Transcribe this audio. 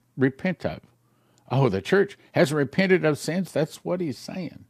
repent of. Oh, the church has repented of sins. That's what he's saying.